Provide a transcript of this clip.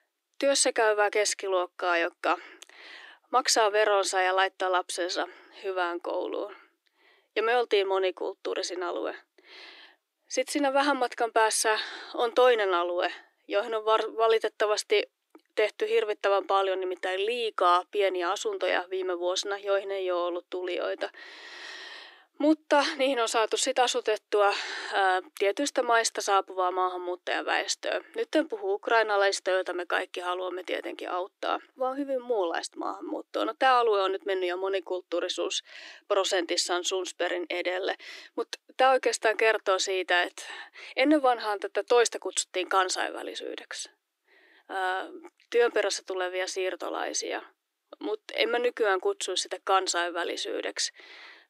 Työssä käyvää keskiluokkaa, joka maksaa veronsa ja laittaa lapsensa hyvään kouluun. Ja me oltiin monikulttuurisin alue. Sitten siinä vähän matkan päässä on toinen alue, johon on var- valitettavasti tehty hirvittävän paljon nimittäin liikaa pieniä asuntoja viime vuosina, joihin ei ole ollut tulijoita. Mutta niihin on saatu sitten asutettua äh, tietystä maista saapuvaa maahanmuuttajaväestöä. Nyt en puhu ukrainalaisista, joita me kaikki haluamme tietenkin auttaa, vaan hyvin muunlaista maahanmuuttoa. No, Tämä alue on nyt mennyt jo monikulttuurisuusprosentissaan Sunsperin edelle. Mutta Tämä oikeastaan kertoo siitä, että ennen vanhaan tätä toista kutsuttiin kansainvälisyydeksi. Äh, työn perässä tulevia siirtolaisia. Mutta en mä nykyään kutsu sitä kansainvälisyydeksi,